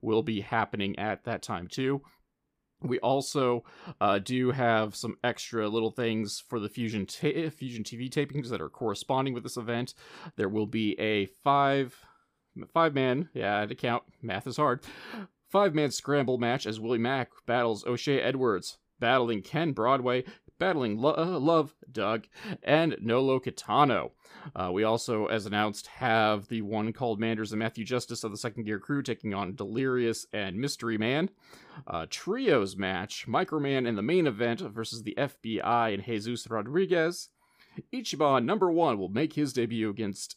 will be happening at that time too. We also uh, do have some extra little things for the fusion ta- fusion TV tapings that are corresponding with this event. There will be a five five man, yeah, to count. Math is hard five-man scramble match as willie mack battles o'shea edwards battling ken broadway battling L- uh, love doug and nolo katano uh, we also as announced have the one called manders and matthew justice of the second gear crew taking on delirious and mystery man uh, trios match microman in the main event versus the fbi and jesus rodriguez ichiban number one will make his debut against